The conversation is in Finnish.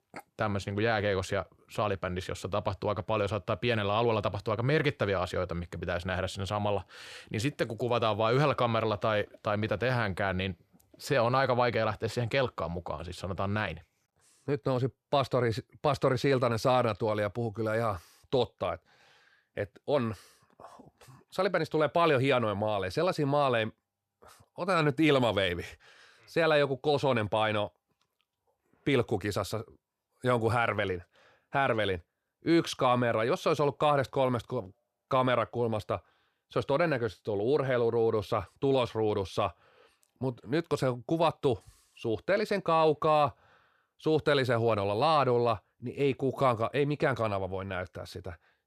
tämmöisessä niinku jääkeikossa ja saalibändissä, jossa tapahtuu aika paljon, saattaa pienellä alueella tapahtua aika merkittäviä asioita, mikä pitäisi nähdä siinä samalla. Niin sitten kun kuvataan vain yhdellä kameralla tai, tai, mitä tehdäänkään, niin se on aika vaikea lähteä siihen kelkkaan mukaan, siis sanotaan näin. Nyt nousi pastori, pastori Siltanen ja puhuu kyllä ihan totta, että, että on, tulee paljon hienoja maaleja, sellaisia maaleja, otetaan nyt ilmaveivi, siellä joku kosonen paino pilkkukisassa jonkun härvelin. härvelin. Yksi kamera, jos se olisi ollut kahdesta kolmesta kamerakulmasta, se olisi todennäköisesti ollut urheiluruudussa, tulosruudussa, mutta nyt kun se on kuvattu suhteellisen kaukaa, suhteellisen huonolla laadulla, niin ei kukaanka, ei mikään kanava voi näyttää sitä.